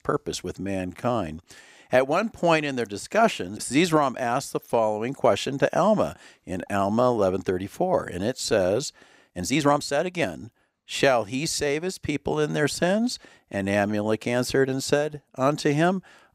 purpose with mankind. At one point in their discussion, Zizram asked the following question to Alma in Alma eleven thirty four, and it says, And Zizram said again, shall he save his people in their sins? And Amulek answered and said unto him,